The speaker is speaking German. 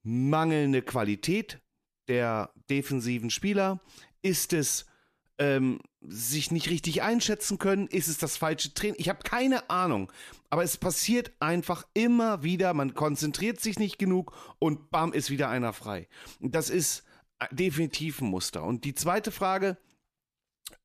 mangelnde Qualität der defensiven Spieler? Ist es. Sich nicht richtig einschätzen können, ist es das falsche Training? Ich habe keine Ahnung. Aber es passiert einfach immer wieder, man konzentriert sich nicht genug und bam ist wieder einer frei. Das ist definitiv ein Muster. Und die zweite Frage